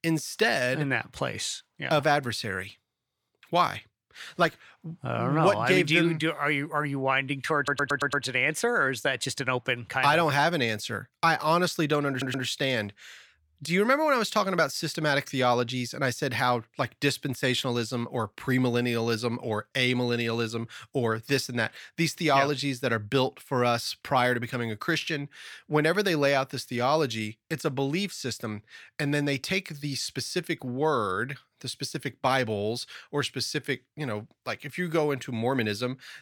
instead in that place yeah. of adversary? Why? Like, I don't know. what I gave mean, do them- you? Do, are you are you winding towards an answer, or is that just an open kind? I of- I don't have an answer. I honestly don't understand. Do you remember when I was talking about systematic theologies? And I said how like dispensationalism or premillennialism or amillennialism or this and that, these theologies yeah. that are built for us prior to becoming a Christian, whenever they lay out this theology, it's a belief system. And then they take the specific word, the specific Bibles, or specific, you know, like if you go into Mormonism,